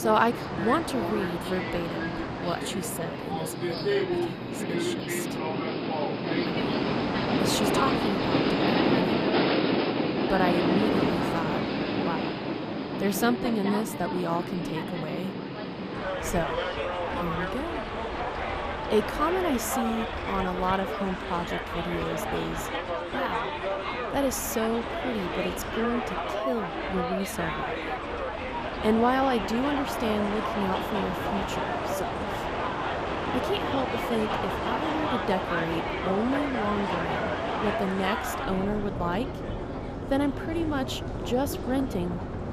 I want to read verbatim what she said in this video because it's just, I mean, she's talking about decorating, but I immediately thought, wow, there's something in this that we all can take away. So, here we go. A comment I see on a lot of home project videos is wow, that is so pretty, but it's going to kill your resale value. And while I do understand looking out for your future self, I can't help but think if I were to decorate only wondering what the next owner would like, then I'm pretty much just renting